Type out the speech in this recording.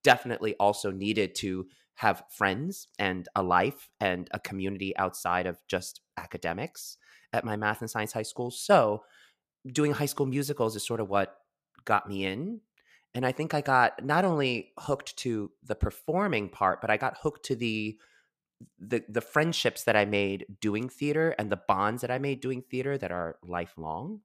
definitely also needed to have friends and a life and a community outside of just academics at my math and science high school so doing high school musicals is sort of what got me in and i think i got not only hooked to the performing part but i got hooked to the the, the friendships that i made doing theater and the bonds that i made doing theater that are lifelong